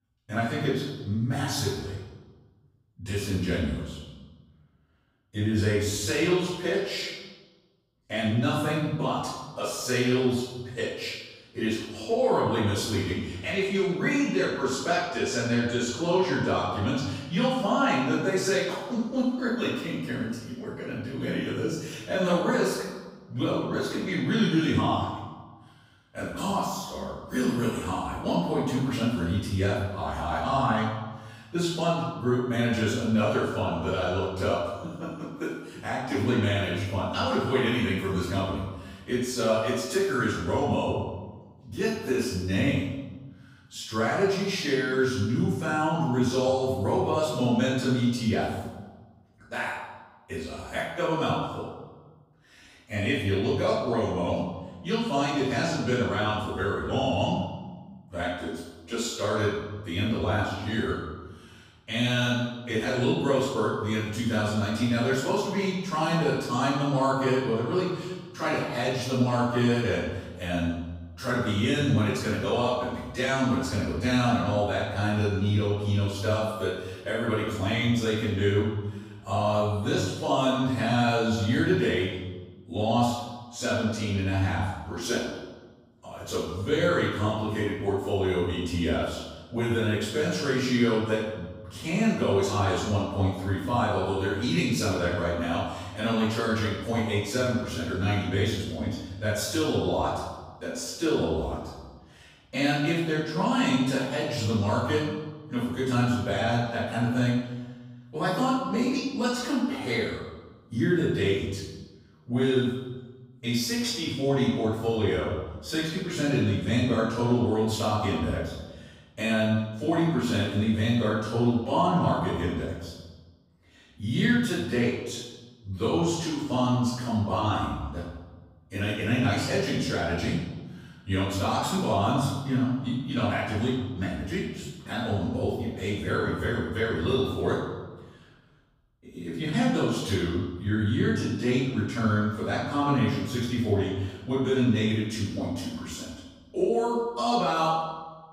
and I think it's massively disingenuous. It is a sales pitch and nothing but a sales pitch it is horribly misleading and if you read their prospectus and their disclosure documents you'll find that they say oh, we really can't guarantee we're going to do any of this and the risk well the risk can be really really high and the costs are really really high 1.2% for an ETF high high high this fund group manages another fund that I looked up, the actively managed fund. I would avoid anything from this company. Its, uh, its ticker is Romo. Get this name Strategy Shares Newfound Resolve Robust Momentum ETF. That is a heck of a mouthful. And if you look up Romo, you'll find it hasn't been around for very long. In fact, it's just started the end of last year. And it had a little growth spurt at the end of 2019. Now they're supposed to be trying to time the market. Well, they're really trying to hedge the market and, and try to be in when it's going to go up and be down when it's going to go down and all that kind of neato Okino stuff that everybody claims they can do. Uh, this fund has year to date lost 17 and a half percent. It's a very complicated portfolio of ETFs with an expense ratio that can go as high as 1.35 although they're eating some of that right now and only charging 0.87% or 90 basis points that's still a lot that's still a lot and if they're trying to hedge the market you know for good times and bad that kind of thing well i thought maybe let's compare year to date with a 60 40 portfolio 60% in the Vanguard Total World Stock Index and 40% in the Vanguard Total Bond Market Index. Year to date, those two funds combined in a, in a nice hedging strategy. You own stocks and bonds, you know, you, you don't actively manage it, you just kind of own them both, and you pay very, very, very little for it. If you had those two, your year-to-date return for that combination, 60-40, would have been a negative 2.2%, or about